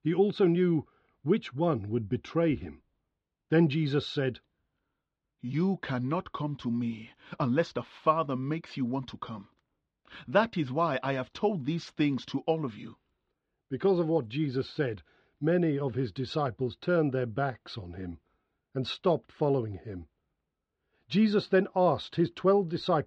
He also knew which one would betray him. Then Jesus said, You cannot come to me unless the Father makes you want to come. That is why I have told these things to all of you. Because of what Jesus said, many of his disciples turned their backs on him and stopped following him. Jesus then asked his twelve